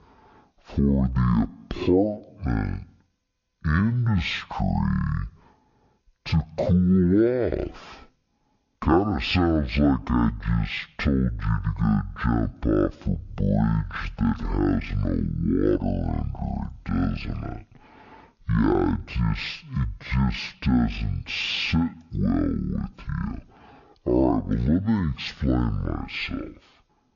for the apartment industry to cool off Kind of sounds like I just told you to go jump off a bridge that has no water under it, doesn't it? Yeah, it just it just doesn't sit well with you. All right, well, let me explain myself.